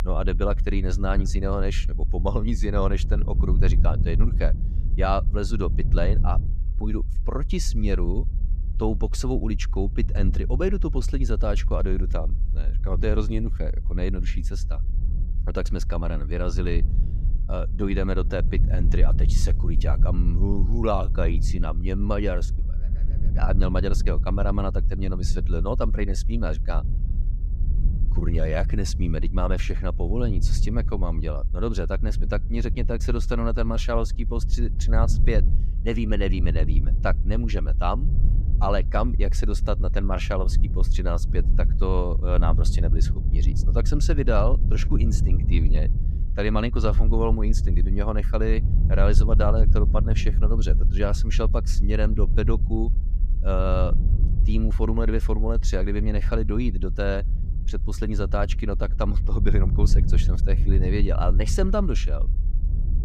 No a debila, který nezná nic jiného než, nebo pomalu nic jiného než ten okruh, který říká, to je jednoduché. Já vlezu do pit lane a půjdu v protisměru tou boxovou uličkou pit entry, obejdu tu poslední zatáčku a dojdu tam. Ne, říkám, no to je hrozně jednoduché, jako nejjednodušší cesta. A no tak jsme s kamarádem vyrazili, dojdeme do té pit entry a teď se a hulákající na mě maďarský. Já měl maďarského kameramana, tak ten mě jenom no tam prej nesmíme a říká, kurňa, jak nesmíme, teď máme všechno povolení, co s tím jako mám dělat? No dobře, tak nesmíme, tak mi řekněte, jak se dostanu na ten maršálovský post 13.5, nevíme, nevíme, nevíme, tak nemůžeme tam, ale kam, jak se dostat na ten maršálovský post 13.5, tak to nám prostě nebyli schopni říct. No tak jsem se vydal trošku instinktivně, tady malinko zafungoval můj instinkt. Kdyby mě ho nechali realizovat dále, tak to dopadne všechno dobře. Protože já jsem šel pak směrem do pedoku týmu Formule 2, Formule 3 a kdyby mě nechali dojít do té předposlední zatáčky, no tak tam toho byl jenom kousek, což jsem v té chvíli nevěděl. Ale než jsem tam došel,